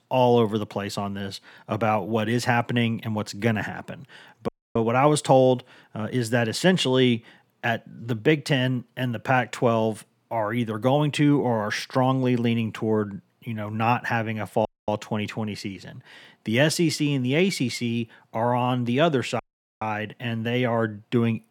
all over the place on this about what is happening and what's going to happen but what i was told uh, is that essentially at the big 10 and the pac 12 are either going to or are strongly leaning toward you know not having a fall 2020 season The SEC and the ACC are on the other side, and they are doing